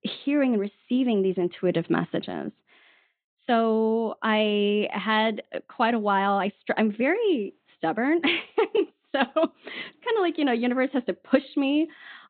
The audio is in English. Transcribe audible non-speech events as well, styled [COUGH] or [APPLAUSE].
hearing and receiving these intuitive messages. So I had quite a while. I str- I'm very stubborn, [LAUGHS] so kind of like you know, universe has to push me.